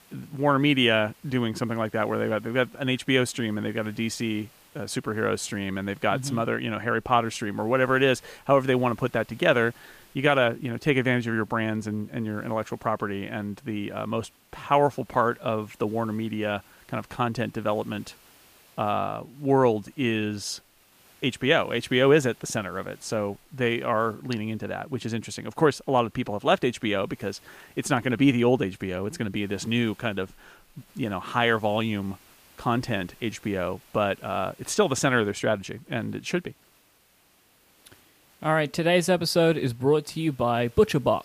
warner media doing something like that where they got they've got an hbo stream and they've got a dc a superhero stream and they've got mm-hmm. some other you know harry potter stream or whatever it is however they want to put that together you got to you know take advantage of your brands and and your intellectual property and the uh, most powerful part of the warner media kind of content development uh, world is hbo hbo is at the center of it so they are leaning into that which is interesting of course a lot of people have left hbo because it's not going to be the old hbo it's going to be this new kind of you know higher volume Content HBO, but uh, it's still the center of their strategy, and it should be. All right. Today's episode is brought to you by Butcher